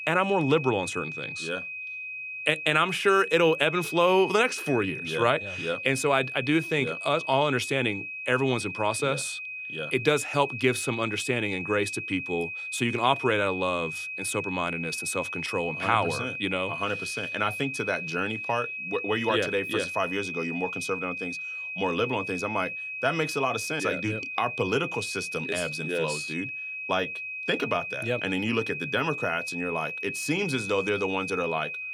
and I'm more liberal on certain things. Yeah, And, and I'm sure it'll ebb and flow the next four years, yeah, right? Yeah, yeah. And so I, I do think yeah. us all understanding everyone's in process. Yeah. Yeah. it does help give some understanding and grace to people so you can operate out of love and sober-mindedness and self-control and 100%. power you know 100% and i think to that journey part where you are yeah. today versus yeah. five years ago you're more conservative on things more liberal on things i'm like that makes a lot of sense yeah. like dude yep. our political system yes. ebbs and yes. flows dude like think about that yep. and then you look at the democrats and you're like it seems as though they're the ones that are like